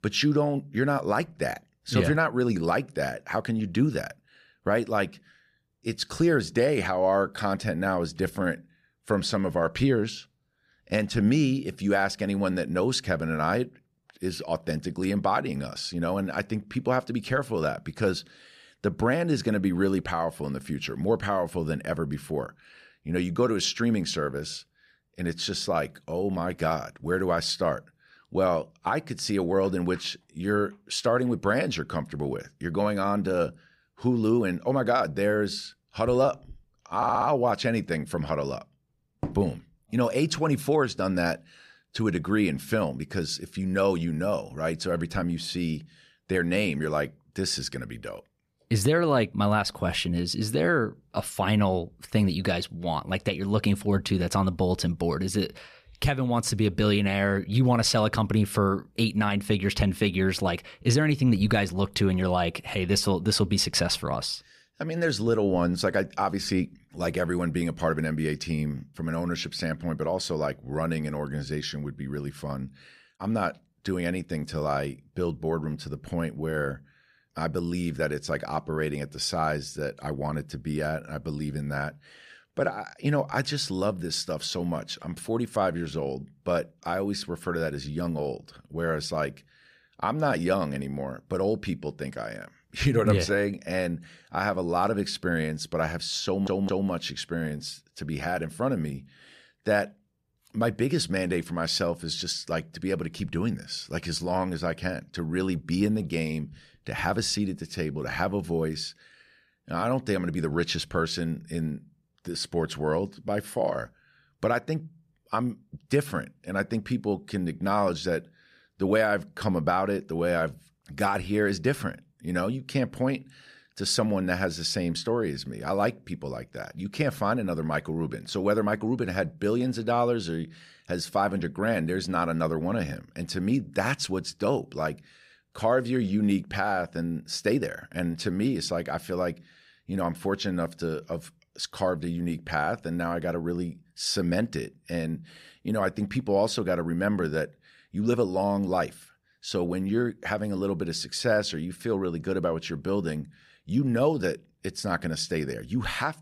but you don't, you're not like that. So yeah. if you're not really like that, how can you do that? Right. Like it's clear as day how our content now is different from some of our peers. And to me, if you ask anyone that knows Kevin and I, is authentically embodying us, you know? And I think people have to be careful of that because the brand is gonna be really powerful in the future, more powerful than ever before. You know, you go to a streaming service and it's just like, oh my God, where do I start? Well, I could see a world in which you're starting with brands you're comfortable with. You're going on to Hulu and, oh my God, there's Huddle Up. I'll watch anything from Huddle Up. Boom. You know, A24 has done that to a degree in film because if you know you know right so every time you see their name you're like this is going to be dope is there like my last question is is there a final thing that you guys want like that you're looking forward to that's on the bulletin board is it kevin wants to be a billionaire you want to sell a company for eight nine figures ten figures like is there anything that you guys look to and you're like hey this will this will be success for us I mean, there's little ones like I obviously like everyone being a part of an NBA team from an ownership standpoint, but also like running an organization would be really fun. I'm not doing anything till like I build boardroom to the point where I believe that it's like operating at the size that I want it to be at. I believe in that, but I, you know, I just love this stuff so much. I'm 45 years old, but I always refer to that as young old, whereas like I'm not young anymore, but old people think I am. You know what yeah. I'm saying? And I have a lot of experience, but I have so much experience to be had in front of me that my biggest mandate for myself is just like to be able to keep doing this, like as long as I can, to really be in the game, to have a seat at the table, to have a voice. And I don't think I'm going to be the richest person in the sports world by far, but I think I'm different. And I think people can acknowledge that the way I've come about it, the way I've got here is different. You know, you can't point to someone that has the same story as me. I like people like that. You can't find another Michael Rubin. So whether Michael Rubin had billions of dollars or he has 500 grand, there's not another one of him. And to me, that's what's dope. Like carve your unique path and stay there. And to me, it's like, I feel like, you know, I'm fortunate enough to have carved a unique path and now I got to really cement it. And, you know, I think people also got to remember that you live a long life. So when you're having a little bit of success or you feel really good about what you're building, you know that it's not going to stay there. You have